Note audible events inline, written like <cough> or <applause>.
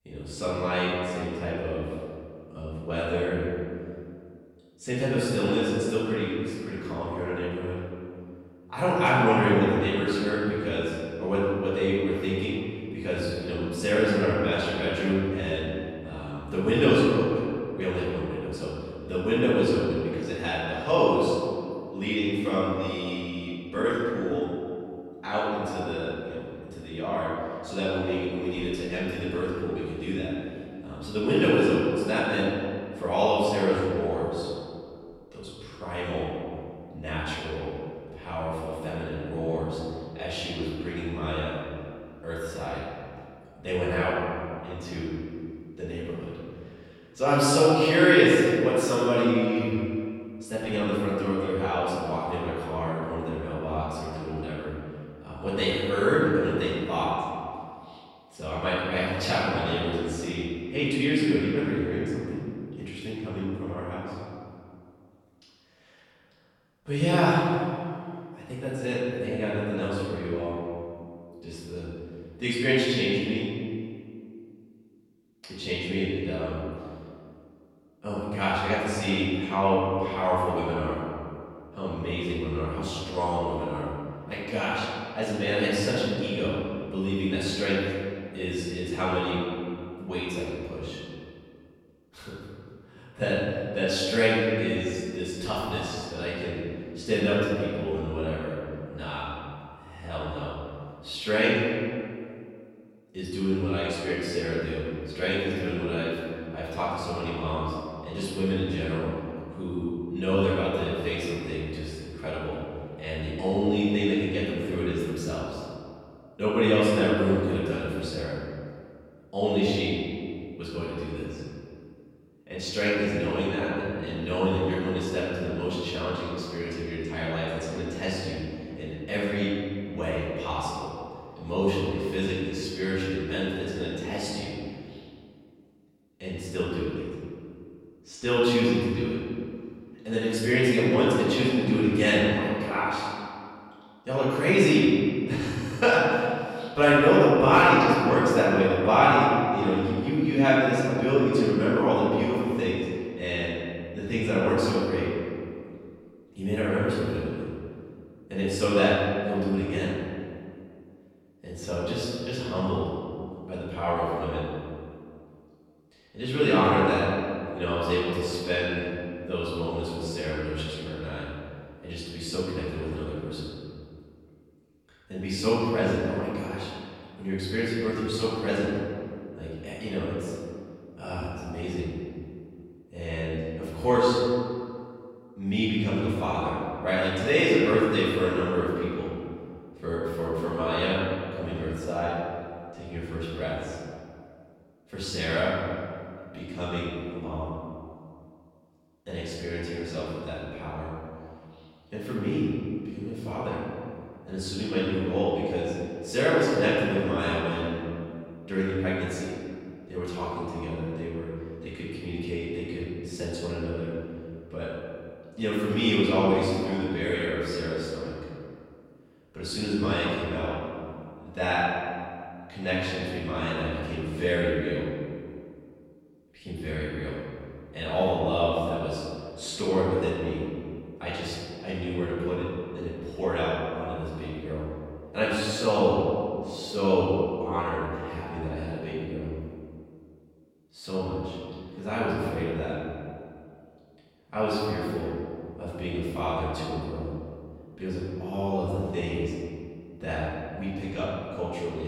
you know sunlight same type of of weather and same type of stillness it's still pretty it's pretty calm here in our neighborhood I don't I'm wondering what the neighbors heard because or what, what they were thinking because you know Sarah's in our master bedroom and um, the windows were open. We only have one window. So the window was open because it had the hose leading from the birth pool out into the you know into the yard so that when we, when we needed to empty the birth pool we could do that. Um, so the window was open so that meant for all of Sarah's roars those primal natural Powerful feminine roars as she was bringing Maya Earthside. They went out into the neighborhood. So I'm so curious what somebody stepping out the front door of their house and walking to their car, or going to their mailbox, or doing whatever, um, what they heard and what they thought. So I might I might have to chat with my neighbors and see. Hey, two years ago, do you remember hearing something interesting coming from our house? But yeah. I think that's it. I think I got nothing else for you all. Just the the experience changed me. It changed me. It, it um oh my gosh, I got to see how powerful women are, how amazing women are, how strong women are. My gosh, as a man I had such an ego believing that strength is is how many weights I can push. <laughs> that that strength is this toughness that I can stand up to people and whatever. Nah, hell no. Strength is doing what I experienced Sarah do. Strength is doing what I've I've talked to so many moms and just women in general who know they're about to face something just incredible and the only thing that can get them through it is themselves. Nobody else in that room could have done it for Sarah. Only she was going to do this. And strength is knowing that and, and knowing that you're going to step into the most challenging experience of your entire life that's going to test you in every way possible emotionally, physically, spiritually, mentally. It's going to test you and still doing it, still choosing to do it. And then experiencing it once and choosing to do it again. Oh my gosh, y'all are crazy! <laughs> But I know the body just works that way. The body, you know, you, you have this ability to remember all the beautiful things and the things that weren't so great, you may not remember so vividly. And it's so that you'll do it again. And so just, just humbled by the power of women. And just really honored that, you know, I was able to spend those moments with Sarah when it was just her and I and just to be so connected with another person and to be so present. Oh my gosh. When you're experiencing birth, you're so present. Like you know, it's ah, uh, it's amazing. And of course, me becoming a father, right? Like today is a birthday for a number of people. For for for Maya coming earthside, taking her first breaths. For Sarah becoming a mom and experiencing herself with that power. And for me, becoming a father and assuming my new role because Sarah was connected with Maya when during the pregnancy they were talking together they were they could communicate they could sense one another but you know for me it was always through the barrier of Sarah's stomach but as soon as Maya came out that connection between Maya and I became very real it became very real and all the love that was stored within me I just I knew where to put it and it poured out onto this baby girl. And I'm so, so honored and happy that I had a baby girl. So much. Because I was afraid of that. I was fearful of being a father to a girl because of all of the things that we pick up culturally